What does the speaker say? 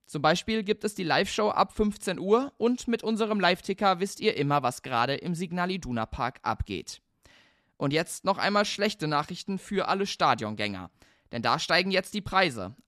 Zum Beispiel gibt es die Live-Show ab 15 Uhr und mit unserem Live-Ticker wisst ihr immer, was gerade im Signal Iduna Park abgeht. Und jetzt noch einmal schlechte Nachrichten für alle Stadiongänger, denn da steigen jetzt die Preise.